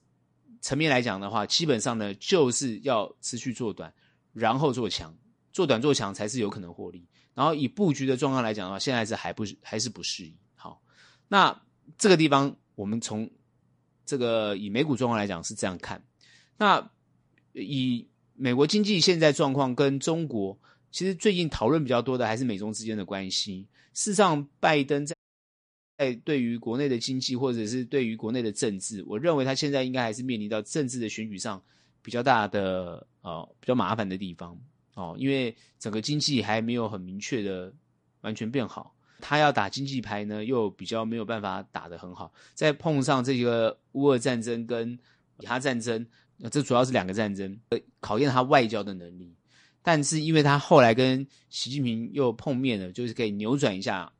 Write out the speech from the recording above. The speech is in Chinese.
层面来讲的话，基本上呢，就是要持续做短，然后做强，做短做强才是有可能获利。然后以布局的状况来讲的话，现在是还不是还是不适宜。那这个地方，我们从这个以美股状况来讲是这样看。那以美国经济现在状况跟中国，其实最近讨论比较多的还是美中之间的关系。事实上，拜登在对于国内的经济或者是对于国内的政治，我认为他现在应该还是面临到政治的选举上比较大的呃、哦、比较麻烦的地方哦，因为整个经济还没有很明确的完全变好。他要打经济牌呢，又比较没有办法打得很好。再碰上这个乌俄战争跟以哈战争，这主要是两个战争考验他外交的能力。但是因为他后来跟习近平又碰面了，就是可以扭转一下